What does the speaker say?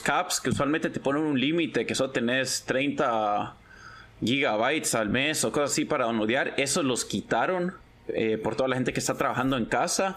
caps que usualmente te ponen un límite que solo tenés 30 gigabytes al mes o cosas así para no eso los quitaron eh, por toda la gente que está trabajando en casa